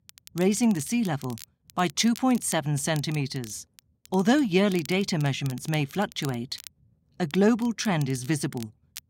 raising the sea level by 2.7 centimetres. Although yearly data measurements may fluctuate, a global trend is visible,